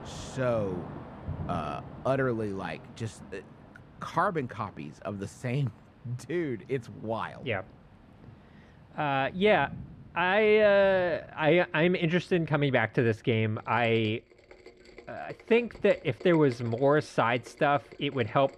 so uh utterly like just uh, carbon copies of the same dude. It's wild. Yeah. Uh yeah. I uh, I I'm interested in coming back to this game. I uh, I think that if there was more side stuff, it would help